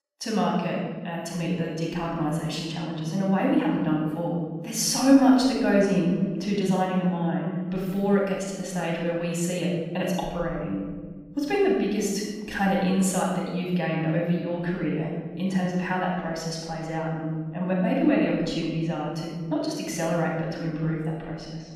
to market uh, to meet the decarbonisation challenges in a way we haven't done before. there's so much that goes in to designing a mine before it gets to the stage where we see it and it's operating. what's been the biggest kind of insight that you've gained over your career? in terms of how that process plays out and and maybe where the opportunities are to not just accelerate but to improve that process